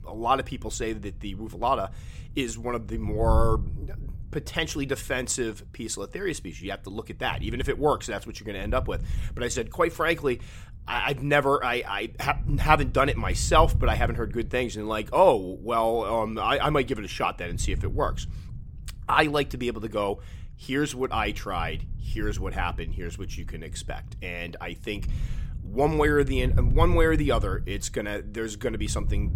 a lot of people say that the roofalata is one of the more potentially defensive piece of species you have to look at that even if it works that's what you're going to end up with but i said quite frankly I've never I, I haven't done it myself, but I haven't heard good things and like, oh, well, um I, I might give it a shot then and see if it works. I like to be able to go, here's what I tried, here's what happened, here's what you can expect. And I think one way or the in, one way or the other, it's gonna there's gonna be something